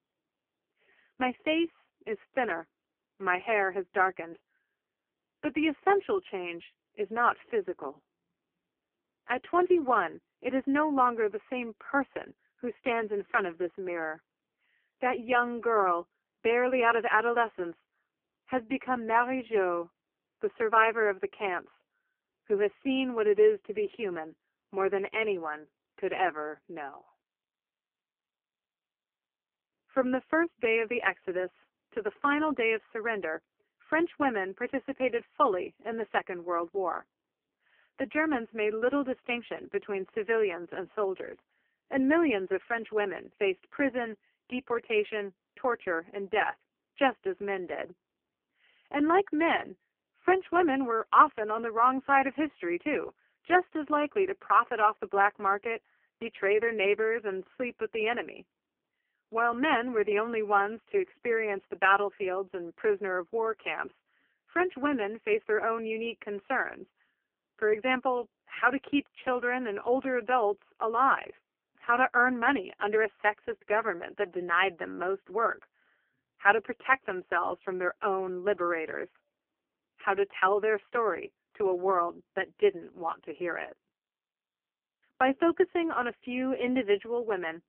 My face is thinner, my hair has darkened. But the essential change is not physical. At 21, it is no longer the same person who stands in front of this mirror. That young girl, barely out of adolescence, has become Marie Jo, the survivor of the camps, who has seen what it is to be human more than anyone could ever know. From the first day of the exodus to the final day of surrender, French women participated fully in the Second World War. The Germans made little distinction between civilians and soldiers, and millions of French women faced prison, deportation, torture, and death, just as men did. And like men, French women were often on the wrong side of history, too, just as likely to profit off the black market, betray their neighbors, and sleep with the enemy. While men were the only ones to experience the battlefields and prisoner of war camps, French women faced their own unique concerns. For example, how to keep children and older adults alive, how to earn money under a sexist government that denied them most work. How to protect themselves from their own liberators. How to tell their story to a world that didn't want to hear it. By focusing on a few individual women,